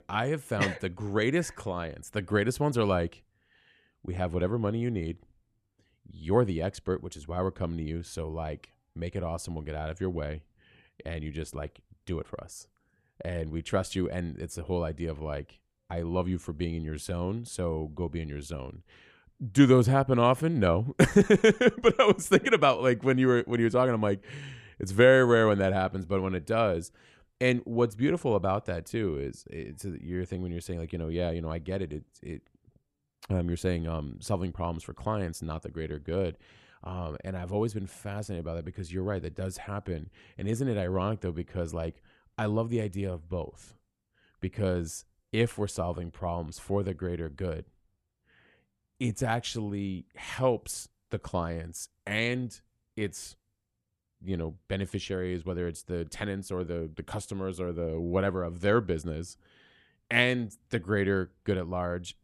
I have found the greatest clients. The greatest ones are like, We have whatever money you need. You're the expert, which is why we're coming to you. So like make it awesome, we'll get out of your way. And you just like do it for us. And we trust you. And it's the whole idea of like, I love you for being in your zone, so go be in your zone. Do those happen often? No. but I was thinking about like when you were when you were talking, I'm like it's very rare when that happens, but when it does, and what's beautiful about that too is it's a, your thing when you're saying like you know yeah you know I get it it, it um, you're saying um, solving problems for clients not the greater good, um, and I've always been fascinated by that because you're right that does happen and isn't it ironic though because like I love the idea of both because if we're solving problems for the greater good, it actually helps the clients and it's you know beneficiaries whether it's the tenants or the, the customers or the whatever of their business and the greater good at large